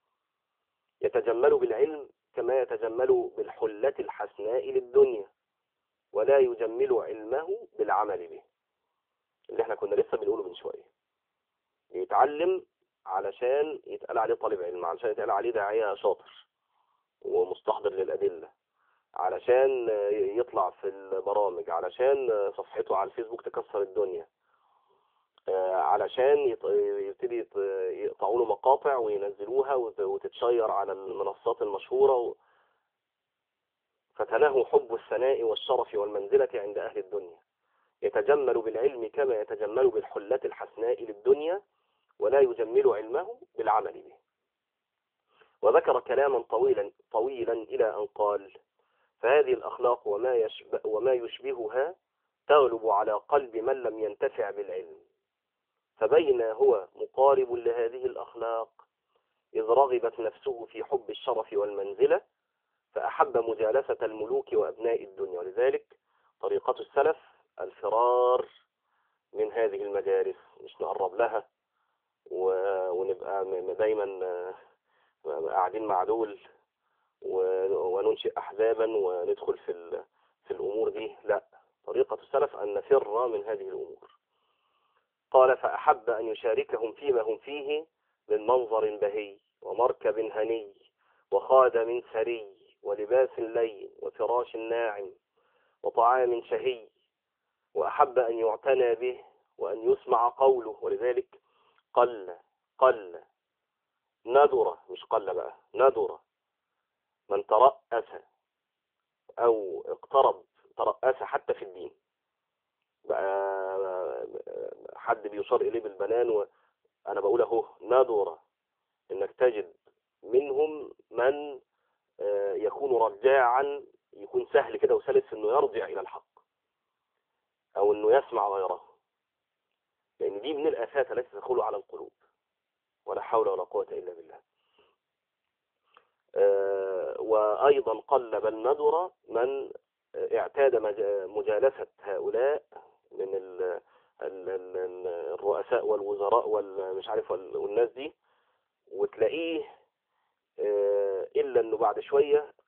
يتجمل بالعلم كما يتجمل بالحلة الحسناء للدنيا ولا يجمل علمه بالعمل به اللي احنا كنا لسه بنقوله من شوية بيتعلم علشان يتقال عليه طالب علم علشان يتقال عليه داعية شاطر ومستحضر للادله علشان يطلع في البرامج علشان صفحته على الفيسبوك تكسر الدنيا علشان يبتدي يقطعوا له مقاطع وينزلوها وتتشير على المنصات المشهوره فتنه حب الثناء والشرف والمنزله عند اهل الدنيا يتجمل بالعلم كما يتجمل بالحلات الحسناء للدنيا ولا يجمل علمه بالعمل به وذكر كلاما طويلا طويلا الى ان قال فهذه الاخلاق وما وما يشبهها تغلب على قلب من لم ينتفع بالعلم فبينا هو مقارب لهذه الاخلاق اذ رغبت نفسه في حب الشرف والمنزله فاحب مجالسه الملوك وابناء الدنيا ولذلك طريقه السلف الفرار من هذه المجالس مش نقرب لها و... ونبقى م... م... دائما قاعدين مع دول وننشئ احزابا وندخل في في الامور دي لا طريقه السلف ان نفر من هذه الامور قال فاحب ان يشاركهم فيما هم فيه من منظر بهي ومركب هني وخادم سري ولباس لين وفراش ناعم وطعام شهي واحب ان يعتنى به وان يسمع قوله ولذلك قل قل نادرة مش قلة بقى نادرة من ترأس أو اقترب ترأس حتى في الدين بقى حد بيشار إليه بالبنان وأنا بقول أهو نادرة إنك تجد منهم من يكون رجاعا يكون سهل كده وسلس في إنه يرجع إلى الحق أو إنه يسمع غيره لأن دي من الآفات التي تدخل على القلوب ولا حول ولا قوة إلا بالله وأيضا قل بل من اعتاد مجالسة هؤلاء من الرؤساء والوزراء والمش عارف والناس دي وتلاقيه إلا أنه بعد شوية